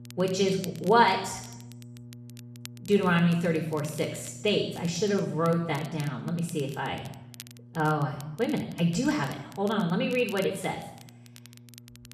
which is what deuteronomy 34 6 states i should have wrote that down let me see if i oh I, wait a minute i do have it hold on let me read what it says